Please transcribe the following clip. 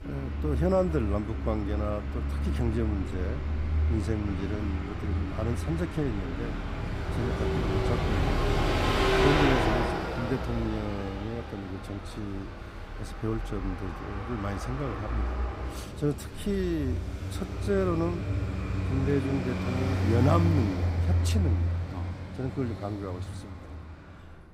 또 현안들 남북 관계나 또 특히 경제 문제 민생 문제 이런 것들이 많은 산적해 있는데 전혀 갈피를 못 잡고 있는데 그런 점에서 보면서 김 대통령의 어떤 그 정치에서 배울 점들을 많이 생각을 합니다 저는 특히 첫째로는 김대중 대통령의 연합 능력 협치 능력 어. 저는 그걸 좀 강조하고 싶습니다